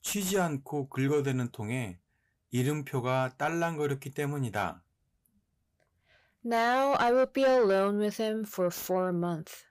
쉬지 않고 긁어대는 통에 이름표가 딸랑거렸기 때문이다. Now I will be alone with him for four months.